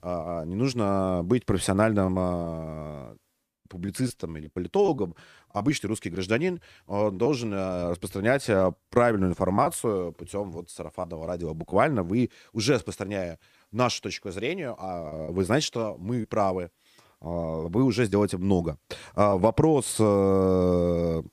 не нужно быть профессиональным публицистом или политологом. Обычный русский гражданин он должен распространять правильную информацию путем вот сарафанного радио. Буквально вы, уже распространяя нашу точку зрения, вы знаете, что мы правы, вы уже сделаете много. Вопрос...